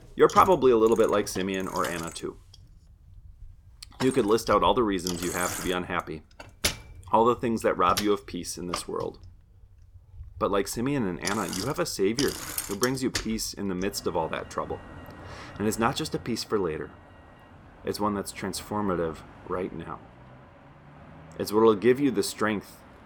You're probably a little bit like Simeon or Anna, too. You could list out all the reasons you have to be unhappy, all the things that rob you of peace in this world. But like Simeon and Anna, you have a savior who brings you peace in the midst of all that trouble. And it's not just a peace for later, it's one that's transformative right now. It's what will give you the strength